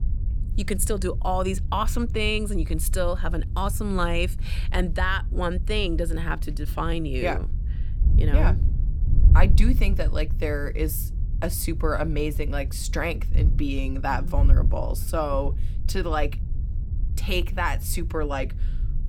you can still do all these awesome things and you can still have an awesome life. And that one thing doesn't have to define you. Yeah. You know? Yeah. I do think that, like, there is a super amazing, like, strength in being that mm-hmm. vulnerable. So mm-hmm. to, like, Take that super like